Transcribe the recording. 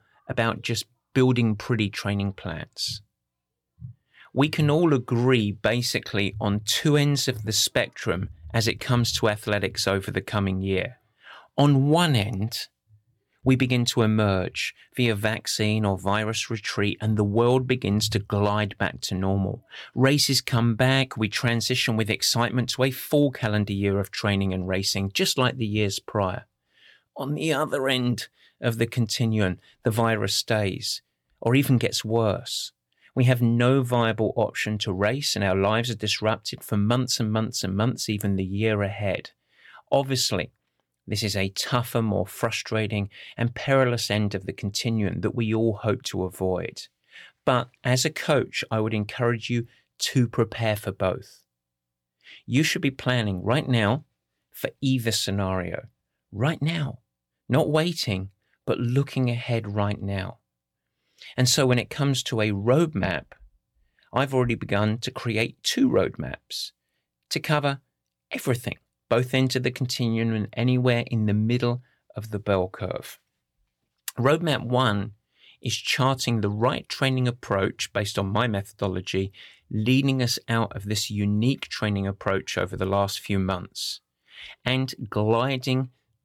about just building pretty training plants we can all agree basically on two ends of the spectrum as it comes to athletics over the coming year on one end we begin to emerge via vaccine or virus retreat, and the world begins to glide back to normal. Races come back, we transition with excitement to a full calendar year of training and racing, just like the years prior. On the other end of the continuum, the virus stays or even gets worse. We have no viable option to race, and our lives are disrupted for months and months and months, even the year ahead. Obviously, this is a tougher, more frustrating, and perilous end of the continuum that we all hope to avoid. But as a coach, I would encourage you to prepare for both. You should be planning right now for either scenario, right now, not waiting, but looking ahead right now. And so, when it comes to a roadmap, I've already begun to create two roadmaps to cover everything both enter the continuum and anywhere in the middle of the bell curve. roadmap 1 is charting the right training approach based on my methodology, leading us out of this unique training approach over the last few months and gliding